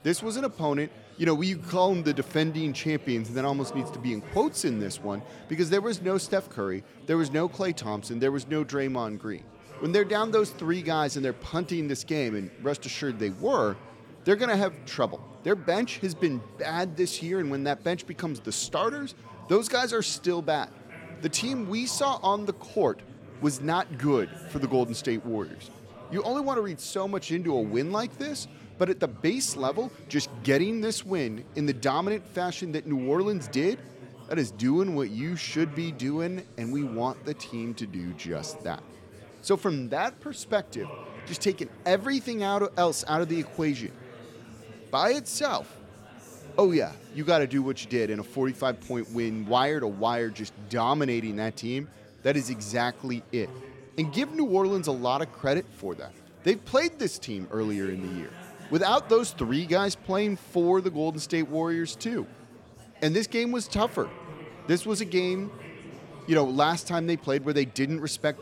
This was an opponent. You know, we you call them the defending champions, and that almost needs to be in quotes in this one because there was no Steph Curry, there was no Clay Thompson, there was no Draymond Green. When they're down those three guys and they're punting this game, and rest assured they were, they're going to have trouble. Their bench has been bad this year, and when that bench becomes the starters, those guys are still bad. The team we saw on the court was not good for the Golden State Warriors. You only want to read so much into a win like this, but at the base level, just getting this win in the dominant fashion that New Orleans did, that is doing what you should be doing, and we want the team to do just that. So, from that perspective, just taking everything else out of the equation. By itself, oh yeah, you got to do what you did in a 45 point win, wire to wire, just dominating that team. That is exactly it. And give New Orleans a lot of credit for that. They've played this team earlier in the year without those three guys playing for the Golden State Warriors, too. And this game was tougher. This was a game, you know, last time they played where they didn't